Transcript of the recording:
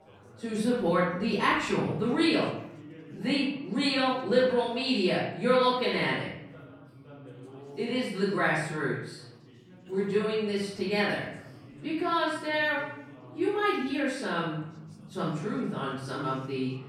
to support the actual, the real, the real liberal media. You're looking at it. It is the grassroots. We're doing this together, because there you might hear some some truth on some of the